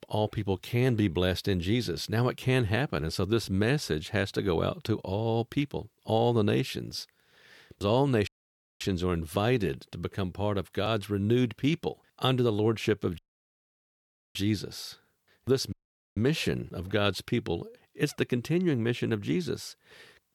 all people can be blessed in Jesus now it can happen and so this message has to go out to all people all the nations because all nations are invited to become part of God's renewed people under the lordship of Jesus this mission of God's people it's the continuing mission of Jesus